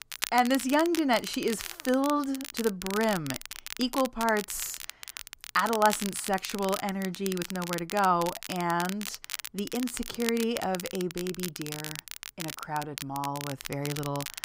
And this young dinette, she is filled to the brim, equal parts adolescent sexual energy with nowhere to go and the insecurity of a baby deer in a crowded mall with very little